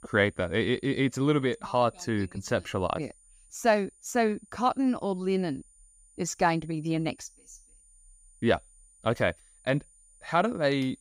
create that? It, it, it's a little bit hard to conceptualize. So, so cotton or linen is going to be the next best. Yeah. Okay. And how do they